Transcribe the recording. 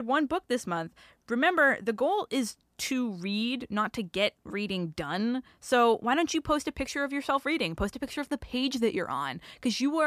one book this month, remember the goal is. To read, not to get reading done. So, why don't you post a picture of yourself reading? Post a picture of the page that you're on. Because you